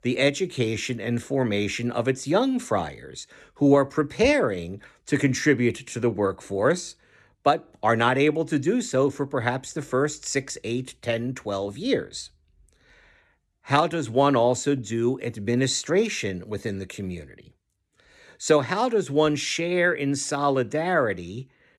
the education and formation of its young friars who are preparing to contribute to the workforce? but are not able to do so for perhaps the first six, eight, ten, twelve years. how does one also do administration within the community? so how does one share in solidarity